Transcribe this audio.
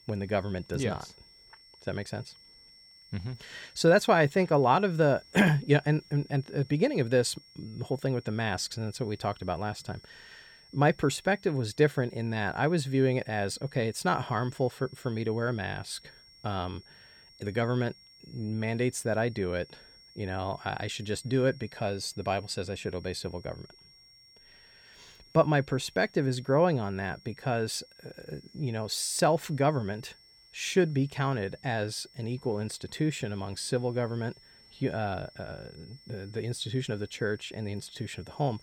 When the government does yes. not, does that make sense? Mm-hmm. so that's why i think a lot of the you yeah, and, and and at the beginning of this the whole thing with the masks and that's what we talked about last time my perspective was different in that i was viewing it as okay it's not harmful for, for me to wear a mask um, the government mandates that i do it you know I, I should just do it because the bible says i should obey civil government but my perspective is growing on that because uh, you know self-government should be counted as an equal institution among civil government, uh, uh, the institution of the church, and the institution of the home.